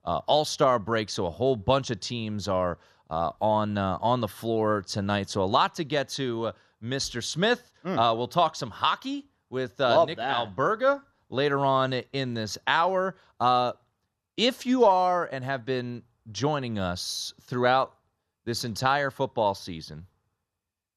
uh, All Star break. So a whole bunch of teams are uh, on uh, on the floor tonight. So a lot to get to. Uh, Mr. Smith. Mm. Uh, we'll talk some hockey with uh, Nick that. Alberga later on in this hour. Uh, if you are and have been joining us throughout this entire football season,